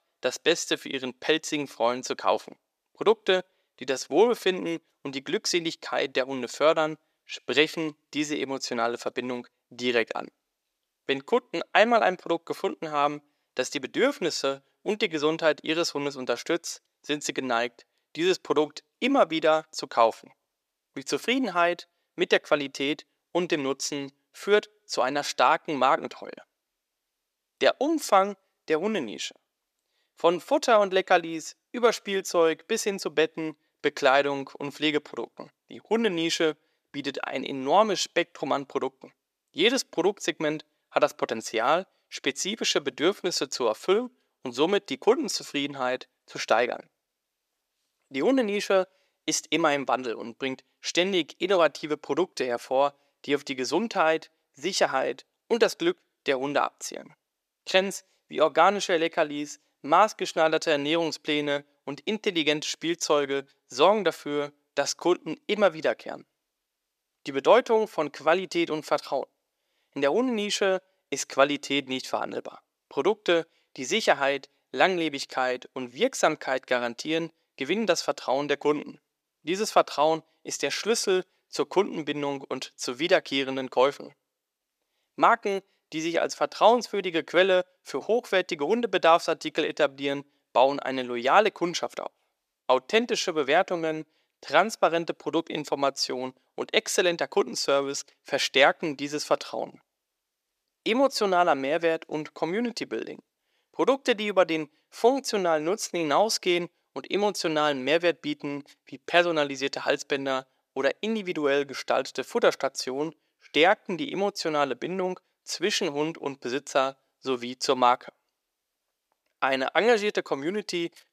das Beste für ihren pelzigen Freund zu kaufen. Produkte, die das Wohlbefinden und die Glückseligkeit der Hunde fördern, sprechen diese emotionale Verbindung direkt an. Wenn Kunden einmal ein Produkt gefunden haben, das die Bedürfnisse und die Gesundheit ihres Hundes unterstützt, sind sie geneigt, dieses Produkt immer wieder zu kaufen. Die Zufriedenheit mit der Qualität und dem Nutzen führt zu einer starken Markentreue. Der Umfang der Hundenische: Von Futter und Leckerlis über Spielzeug bis hin zu Betten, Bekleidung und Pflegeprodukten. Die Hundenische bietet ein enormes Spektrum an Produkten. Jedes Produktsegment hat das Potenzial, spezifische Bedürfnisse zu erfüllen und somit die Kundenzufriedenheit zu steigern. Die Hundenische ist immer im Wandel und bringt ständig innovative Produkte hervor, die auf die Gesundheit, Sicherheit und das Glück der Hunde abzielen. Trends wie organische Leckerlis, maßgeschneiderte Ernährungspläne und intelligente Spielzeuge sorgen dafür, dass Kunden immer wiederkehren. Die Bedeutung von Qualität und Vertrauen In der Hundenische ist Qualität nicht verhandelbar. Produkte, die Sicherheit, Langlebigkeit und Wirksamkeit garantieren, gewinnen das Vertrauen der Kunden. Dieses Vertrauen ist der Schlüssel zur Kundenbindung und zu wiederkehrenden Käufen. Marken, die sich als vertrauenswürdige Quelle für hochwertige Hundebedarfsartikel etablieren, bauen eine loyale Kundschaft auf. Authentische Bewertungen, transparente Produktinformation und exzellenter Kundenservice verstärken dieses Vertrauen. Emotionaler Mehrwert und Community Building. Produkte, die über den funktionalen Nutzen hinausgehen, und emotionalen Mehrwert bieten wie personalisierte Halsbänder oder individuell gestaltete Futterstationen stärken die emotionale Bindung zwischen Hund und Besitzer sowie zur Marke. Eine engagierte Community